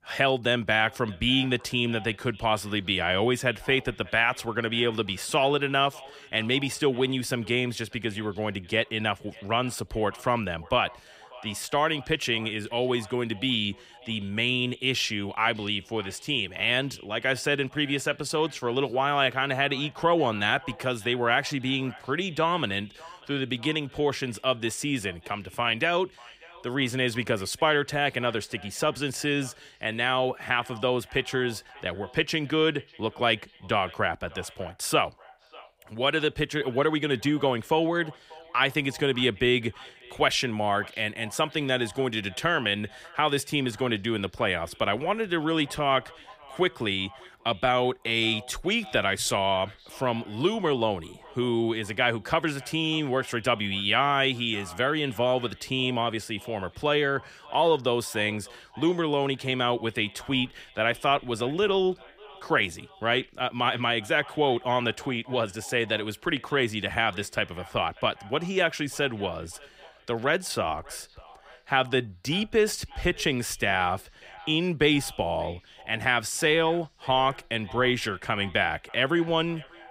held them back from being the team that they could possibly be. I always had faith that the bats were going to be able to be solid enough and maybe still win you some games just because you were going to get enough run support from them. But the starting pitching is always going to be the main issue I believe for this team. And like I said in previous episodes, for a little while I kind of had to eat crow on that because they were actually being pretty dominant through the beginning portions of this season come to find out. The reason is because of spider tack and other sticky substances. And now, half of those pitchers that were pitching good look like dog crap at this point. So. What are the pitchers, What are we going to do going forward? I think it's going to be a big question mark, and, and something that is going to determine how this team is going to do in the playoffs. But I wanted to really talk quickly about a tweet that I saw from Lou Merlone, who is a guy who covers the team, works for Wei. He is very involved with the team, obviously former player, all of those things. Lou Marloni came out with a tweet that I thought was a little. Crazy, right? Uh, my, my exact quote on the tweet was to say that it was pretty crazy to have this type of a thought. But what he actually said was the Red Sox have the deepest pitching staff in baseball and have Sale, Hawk, and Brazier coming back. Everyone,